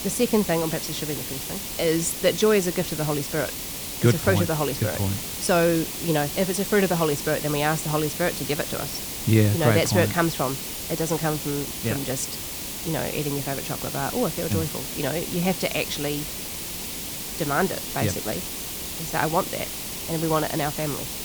The second thing, or perhaps it should be the first thing, is that joy is a gift of the Holy Spirit. It's Good a fruit point. of the Holy Spirit. Good point. So, you know, if it's a fruit of the Holy Spirit, then we ask the Holy Spirit to give it to us. Yeah. You know, that's point. where it comes from. It doesn't come from, from yeah. just, you know, eating your favorite chocolate bar. Oh, I feel yeah. joyful. You know, you have to actually demand it, basically, yep. and say, so I want that. And we want it in our family.